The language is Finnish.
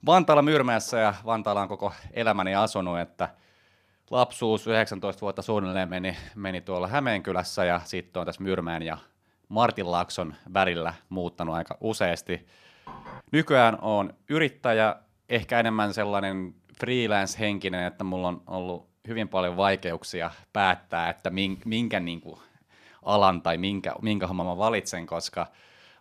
Vantaalla myrmässä ja Vantaalla on koko elämäni asunut, että Lapsuus 19 vuotta suunnilleen meni, meni tuolla Hämeenkylässä ja sitten on tässä Myrmään ja Martinlaakson värillä muuttanut aika useasti. Nykyään on yrittäjä, ehkä enemmän sellainen freelance-henkinen, että minulla on ollut hyvin paljon vaikeuksia päättää, että minkä, minkä niin kuin alan tai minkä, minkä homman valitsen, koska